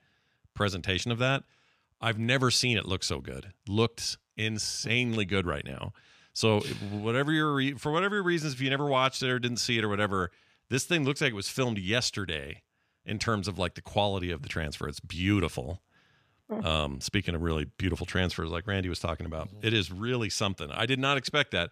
presentation of that. I've never seen it look so good. Looks insanely good right now. So whatever your for whatever reasons, if you never watched it or didn't see it or whatever, this thing looks like it was filmed yesterday. In terms of like the quality of the transfer, it's beautiful. Um, speaking of really beautiful transfers, like Randy was talking about, it is really something. I did not expect that.